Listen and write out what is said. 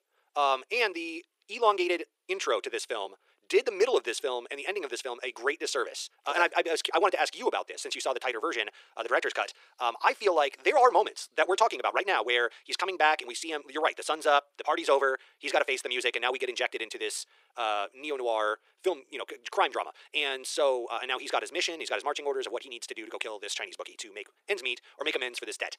um and the elongated intro to this film did the middle of this film and the ending of this film a great disservice okay. uh, and i i was, i wanted to ask you about this since you saw the tighter version uh, the director's cut um, I feel like there are moments that we're talking about right now where he's coming back and we see him. You're right. The sun's up. The party's over. He's got to face the music. And now we get injected into this uh, neo noir film, you know, c- crime drama. And so, uh, and now he's got his mission. He's got his marching orders of what he needs to do to go kill this Chinese bookie to make ends meet or make amends for this debt. Uh,